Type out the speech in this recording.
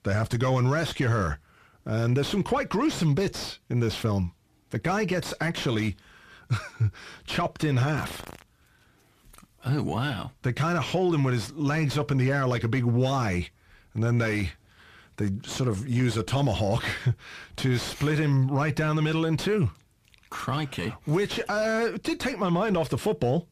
they have to go and rescue her. And there's some quite gruesome bits in this film. The guy gets actually chopped in half. Oh wow. They kinda of hold him with his legs up in the air like a big Y, and then they they sort of use a tomahawk to split him right down the middle in two. Crikey. Which uh did take my mind off the football.